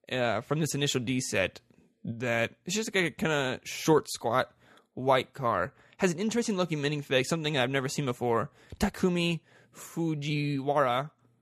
uh, from this initial D set that it's just like a kind of short squat white car has an interesting looking minifig something i've never seen before takumi fujiwara